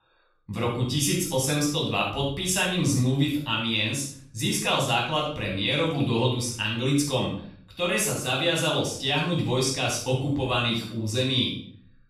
V roku 1802 podpísaním zmluvy v Amiens získal základ pre mierovú dohodu s Anglickom, ktoré sa zaviazalo stiahnuť vojska z okupovaných území.